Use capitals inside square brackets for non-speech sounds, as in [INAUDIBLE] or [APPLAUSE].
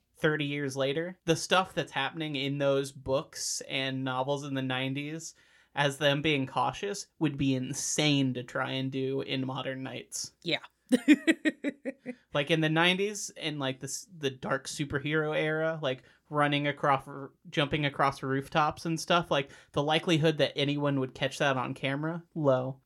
30 years later the stuff that's happening in those books and novels in the 90s as them being cautious would be insane to try and do in modern nights yeah [LAUGHS] like in the 90s in like this the dark superhero era like Running across, r- jumping across rooftops and stuff like the likelihood that anyone would catch that on camera low.